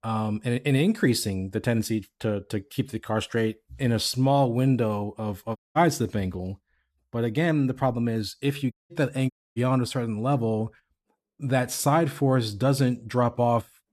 um, and, and increasing the tendency to to keep the car straight in a small window of of side slip angle. But again, the problem is if you get that angle beyond a certain level, that side force doesn't drop off